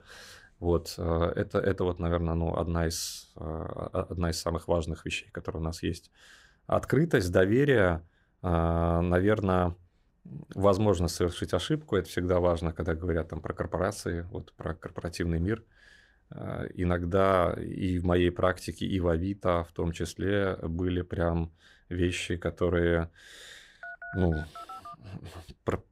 Вот, это, это вот, наверное, ну, одна, из, одна из самых важных вещей, которые у нас есть. Открытость, доверие, наверное, возможно совершить ошибку это всегда важно когда говорят там про корпорации вот про корпоративный мир иногда и в моей практике и в авито в том числе были прям вещи которые ну,